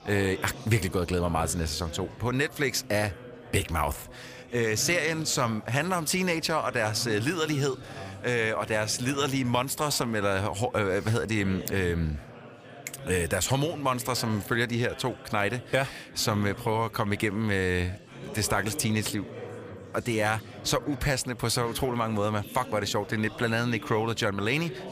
Jeg har virkelig godt og glæder mig meget til næste Sæson 2. På Netflix af Big Mouth. Uh, serien, som handler om teenager og deres liderlighed, og uh, deres liderlige monster, eller hvad hedder de? Deres hormonmonster, som følger de her to knæde, yeah. som uh, prøver at komme igennem uh, det stakkels teenage-liv. Og det er så upassende på så utrolig mange måder, men fuck, var det sjovt. Det er net, blandt andet Nick Kroll og John Mulaney,